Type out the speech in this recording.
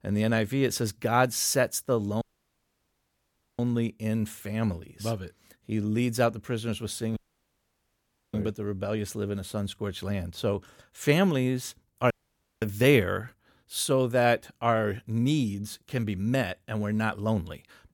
and the NIV, it says, "God sets the lonely in families." love it. He leads out the prisoners with singing, right. but the rebellious live in a sun scorched land. So families are there so that our needs can be met and we're not lonely.